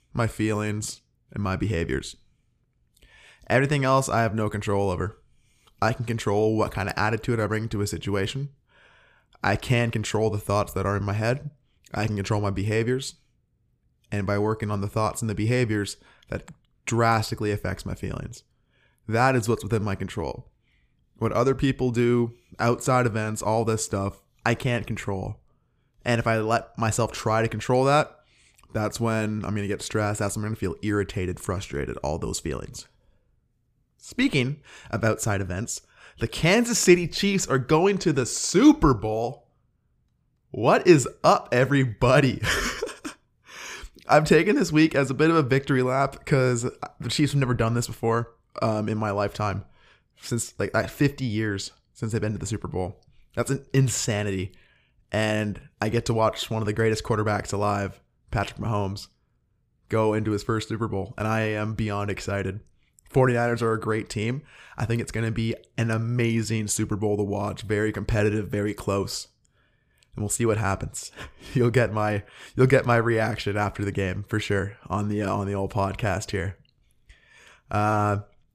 my feelings, and my behaviors. Everything else I have no control over. I can control what kind of attitude I bring to a situation. I can control the thoughts that are in my head. I can control my behaviors. And by working on the thoughts and the behaviors, that drastically affects my feelings. That is what's within my control. What other people do, outside events, all this stuff, I can't control. And if I let myself try to control that, that's when i'm gonna get stressed that's when i'm gonna feel irritated frustrated all those feelings speaking of outside events the kansas city chiefs are going to the super bowl what is up everybody i've taken this week as a bit of a victory lap because the chiefs have never done this before um, in my lifetime since like 50 years since they've been to the super bowl that's an insanity and i get to watch one of the greatest quarterbacks alive Patrick Mahomes go into his first Super Bowl and I am beyond excited. 49ers are a great team. I think it's going to be an amazing Super Bowl to watch, very competitive, very close. And we'll see what happens. You'll get my you'll get my reaction after the game for sure on the on the old podcast here. Uh